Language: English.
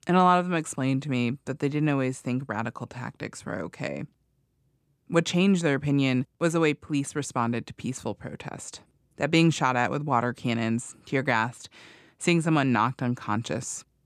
And a lot of them explained to me that they didn't always think radical tactics were okay. What changed their opinion was the way police responded to peaceful protest—that being shot at with water cannons, tear gas. Seeing someone knocked unconscious,